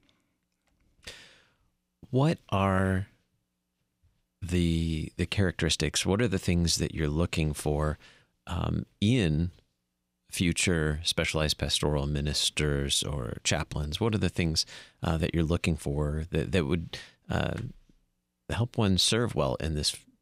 what are the the characteristics. What are the things that you're looking for um, in future specialized pastoral ministers or chaplains? What are the things uh, that you're looking for that that would uh, help one serve well in this